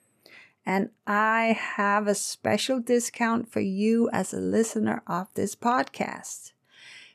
and I have a special discount for you as a listener of this podcast.